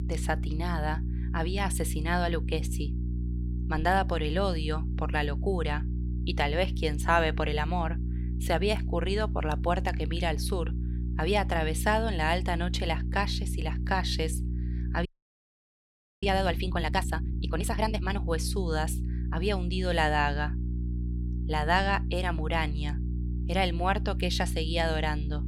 desatinada, había asesinado a Lucchesi. Mandada por el odio, por la locura, y tal vez, quién sabe, por el amor, se había escurrido por la puerta que mira al sur, había atravesado en la alta noche las calles y las calles, había dado al fin con la casa, y con esas grandes manos huesudas había hundido la daga. La daga era Muraña, era el muerto que ella seguía adorando.